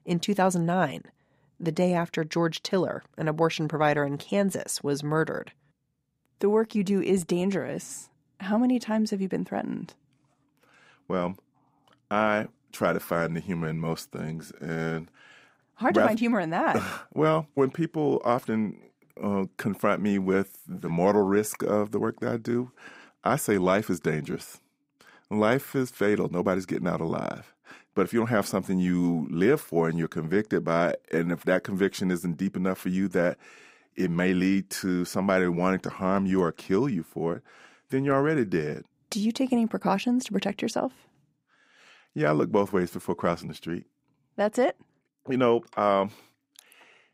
in 2009, the day after George Tiller, an abortion provider in Kansas, was murdered. The work you do is dangerous. How many times have you been threatened? Well, I try to find the humor in most things and Hard to rath- find humor in that. well, when people often uh, confront me with the mortal risk of the work that I do. I say life is dangerous. Life is fatal. Nobody's getting out alive. But if you don't have something you live for and you're convicted by, and if that conviction isn't deep enough for you that it may lead to somebody wanting to harm you or kill you for it, then you're already dead. Do you take any precautions to protect yourself? Yeah, I look both ways before crossing the street. That's it? You know, um,